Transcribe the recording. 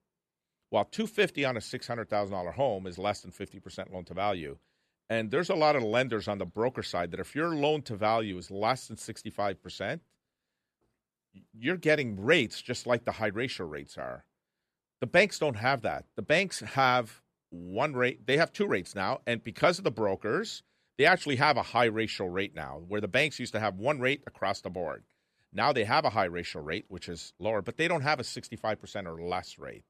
While 250 on a $600,000 home is less than 50% loan to value, and there's a lot of lenders on the broker side that if your loan to value is less than 65%, you're getting rates just like the high ratio rates are. The banks don't have that. The banks have one rate. They have two rates now. And because of the brokers, they actually have a high ratio rate now, where the banks used to have one rate across the board. Now they have a high ratio rate, which is lower, but they don't have a 65% or less